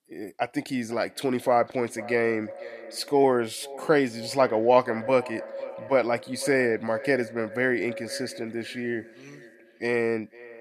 I think he's like 25 points a game, scores crazy, just like a walking bucket. But like you said, Marquette has been very inconsistent this year, mm-hmm. and